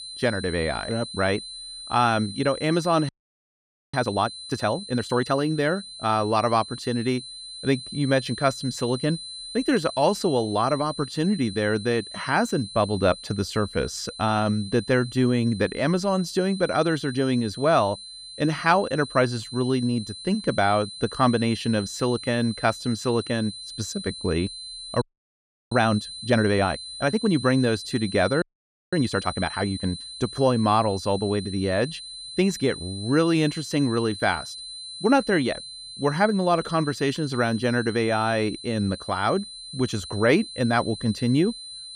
generative ai yep. right um, you know amazon has a lot to tell in their storytelling there uh, a lot of opportunity i think you mentioned custom silicon I think there's also a lot of opportunity there that hasn't bubbled up to the surface um, that they're doing, that Amazon's doing, but others are doing as well, and how enterprises really need to think about the combination of silicon, custom silicon, specifically around generative AI. And I think when you bring those two together and you start talking about how you can deploy models all the way to the edge, things get really interesting really fast. We're not there yet. We're having a lot of conversations around generative AI in the cloud, which is great and that will continue.